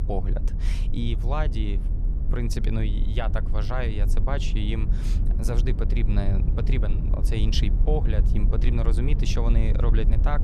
погляд. І владі. В Принципі, ну, я так вважаю, я це бачу. Їм завжди потрібен потрібен оцей інший погляд, їм потрібно розуміти, що вони роблять не так,